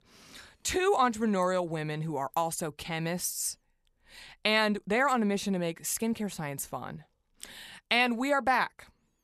two entrepreneurial women who are also chemists and they're on a mission to make skincare science fun and we are back